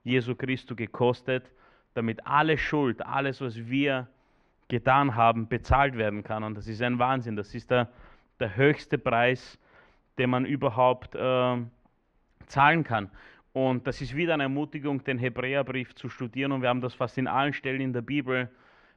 Jesu Christus gekostet, damit alle Schuld, alles was wir getan haben, bezahlt werden kann. Und das ist ein Wahnsinn. Das ist der, der höchste Preis, den man überhaupt äh, zahlen kann. Und das ist wieder eine Ermutigung, den Hebräerbrief zu studieren. Und wir haben das fast in allen Stellen in der Bibel.